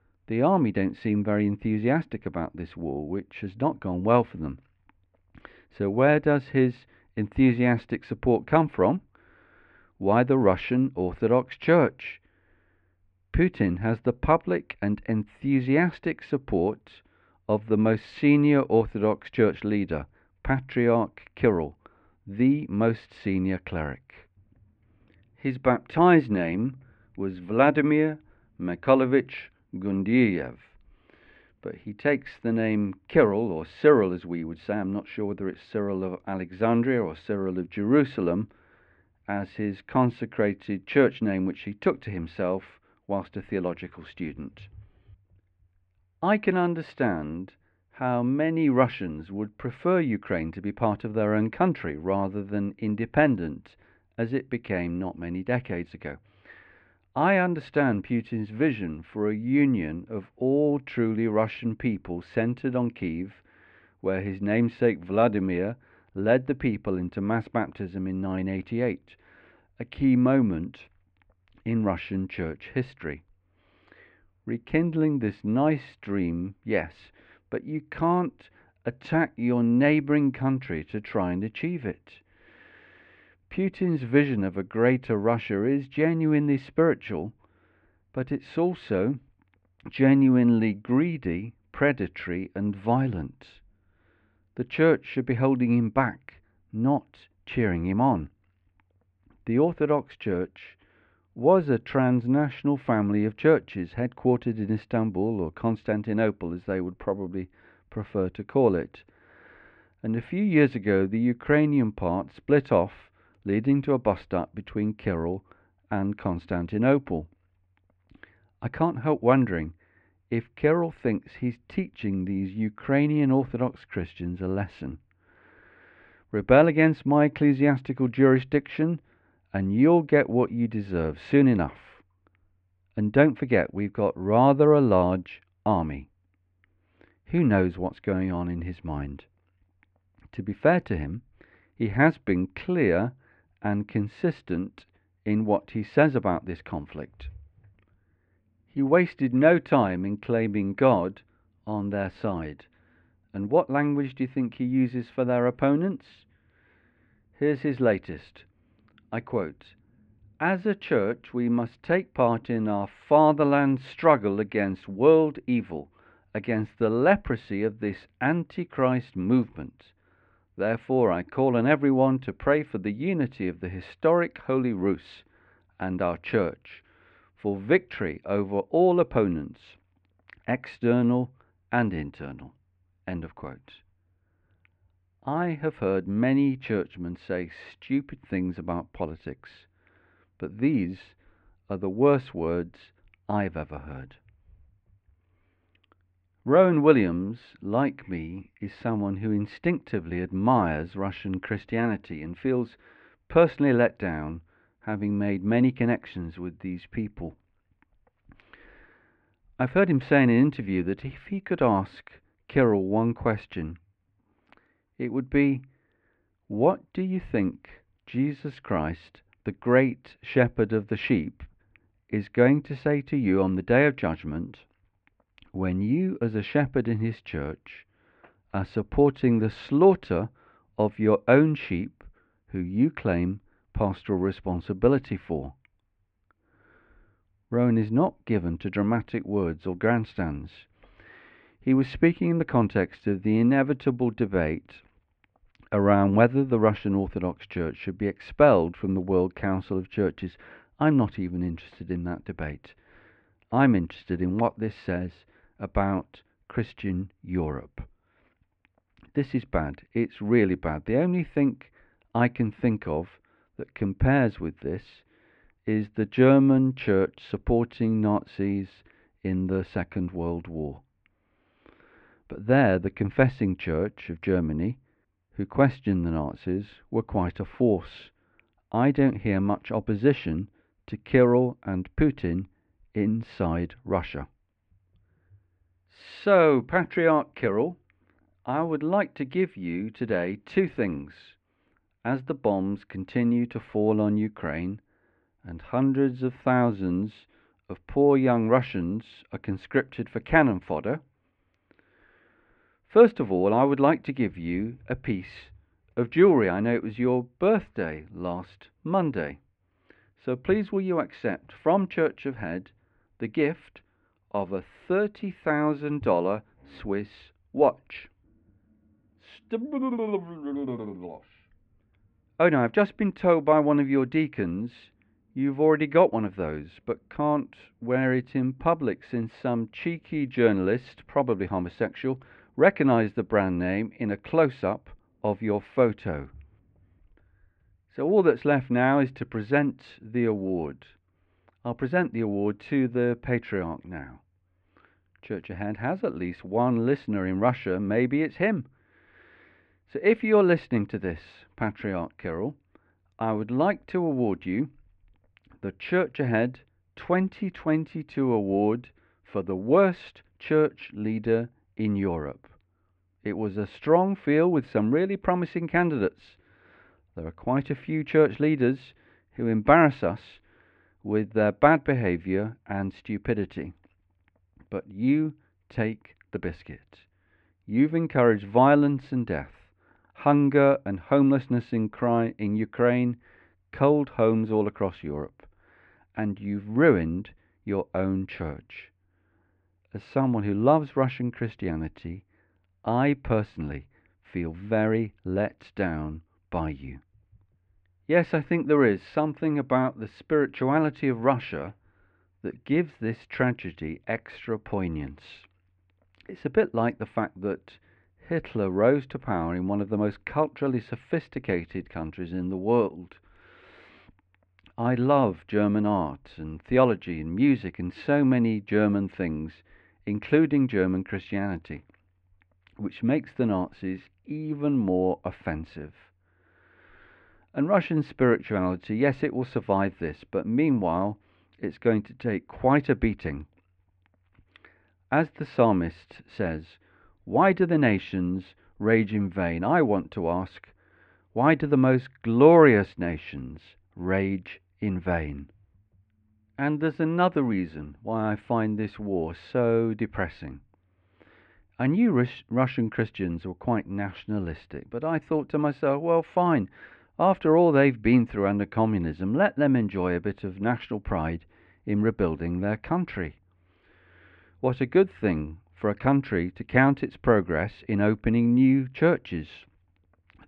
The army don't seem very enthusiastic about this war, which has not gone well for them. So, where does his enthusiastic support come from? Why the Russian Orthodox Church? Putin has the public and enthusiastic support of the most senior Orthodox Church leader, Patriarch Kirill, the most senior cleric. His baptized name was Vladimir Mikhailovich. Gundiyev, but he takes the name Kirill, or Cyril as we would say, I'm not sure whether it's Cyril of Alexandria or Cyril of Jerusalem, as his consecrated church name, which he took to himself whilst a theological student. I can understand how many Russians would prefer Ukraine to be part of their own country rather than independent, as it became not many decades ago. I understand Putin's vision for a union of all truly Russian people centered on Kiev, where his namesake Vladimir led the people into mass baptism in 988, a key moment in Russian church history. Rekindling this nice dream, yes, but you can't attack your neighboring country to try and achieve it. Putin's vision of a greater Russia is genuinely spiritual, but it's also genuinely greedy, predatory, and violent. The church should be holding him back, not cheering him on. The Orthodox Church was a transnational family of churches headquartered in Istanbul or Constantinople, as they would probably prefer to call it. And a few years ago, the Ukrainian part split off. Leading to a bust up between Kirill and Constantinople. I can't help wondering if Kirill thinks he's teaching these Ukrainian Orthodox Christians a lesson. Rebel against my ecclesiastical jurisdiction and you'll get what you deserve soon enough. And don't forget we've got rather a large army. Who knows what's going on in his mind? To be fair to him, he has been clear and consistent in what he says about this conflict he wasted no time in claiming god on their side and what language do you think he uses for their opponents here's his latest i quote as a church we must take part in our fatherland struggle against world evil against the leprosy of this antichrist movement Therefore I call on everyone to pray for the unity of the historic holy roos and our church for victory over all opponents external and internal. End of quote. I have heard many churchmen say stupid things about politics but these are the worst words I've ever heard. Rowan Williams, like me, is someone who instinctively admires Russian Christianity and feels personally let down, having made many connections with these people. I've heard him say in an interview that if he could ask Kirill one question, it would be, What do you think Jesus Christ, the great shepherd of the sheep, is going to say to you on the day of judgment? When you, as a shepherd in his church, are supporting the slaughter of your own sheep who you claim pastoral responsibility for. Rowan is not given to dramatic words or grandstands. He was speaking in the context of the inevitable debate around whether the Russian Orthodox Church should be expelled from the World Council of Churches. I'm not even interested in that debate. I'm interested in what this says. About Christian Europe. This is bad. It's really bad. The only thing I can think of that compares with this is the German church supporting Nazis in the Second World War. But there, the confessing church of Germany, who questioned the Nazis, were quite a force. I don't hear much opposition to Kirill and Putin inside Russia. So, Patriarch Kirill, I would like to give you today two things. As the bombs continue to fall on Ukraine and hundreds of thousands of poor young Russians are conscripted for cannon fodder, first of all, I would like to give you a piece of jewellery. I know it was your birthday last Monday. So, please will you accept from Church of Head the gift of a $30,000 Swiss watch. Oh no, I've just been told by one of your deacons you've already got one of those but can't wear it in public since some cheeky journalist probably homosexual recognized the brand name in a close-up of your photo. So all that's left now is to present the award. I'll present the award to the patriarch now. Church Ahead has at least one listener in Russia, maybe it's him. So if you're listening to this, Patriarch Kirill, I would like to award you the Church Ahead 2022 Award for the Worst Church Leader in Europe. It was a strong feel with some really promising candidates. There are quite a few church leaders who embarrass us with their bad behaviour and stupidity. But you take the biscuit, you've encouraged violence and death, hunger and homelessness in cry- in Ukraine, cold homes all across Europe, and you've ruined your own church as someone who loves Russian Christianity. I personally feel very let down by you. Yes, I think there is something about the spirituality of Russia. That gives this tragedy extra poignance. It's a bit like the fact that Hitler rose to power in one of the most culturally sophisticated countries in the world. I love German art and theology and music and so many German things, including German Christianity, which makes the Nazis even more offensive. And Russian spirituality, yes, it will survive this, but meanwhile, it's going to take quite a beating. As the psalmist says, Why do the nations rage in vain? I want to ask, Why do the most glorious nations rage in vain? And there's another reason why I find this war so depressing. I knew R- Russian Christians were quite nationalistic, but I thought to myself, Well, fine. After all they've been through under communism, let them enjoy a bit of national pride in rebuilding their country. What a good thing for a country to count its progress in opening new churches.